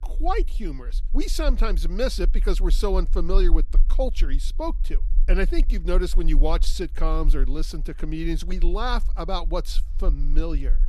quite humorous. We sometimes miss it because we're so unfamiliar with the culture he spoke to. And I think you've noticed when you watch sitcoms or listen to comedians, we laugh about what's familiar.